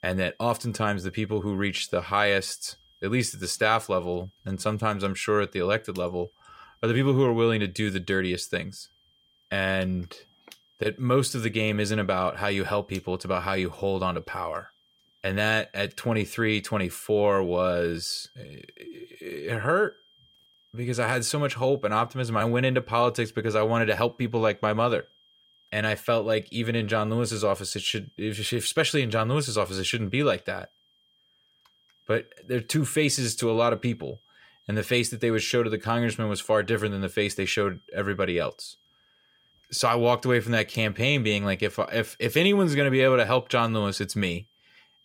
and that oftentimes the people who reach the highest, at least at the staff level, and sometimes I'm sure at the elected level, are the people who are willing to do the dirtiest things. And that most of the game isn't about how you help people, it's about how you hold on to power. And that at 23, 24 was, it hurt because I had so much hope and optimism. I went into politics because I wanted to help people like my mother. And I felt like even in John Lewis's office, it should, especially in John Lewis's office, it shouldn't be like that. But there are two faces to a lot of people, and the face that they would show to the congressman was far different than the face they showed everybody else. So I walked away from that campaign, being like, if if, if anyone's going to be able to help John Lewis, it's me,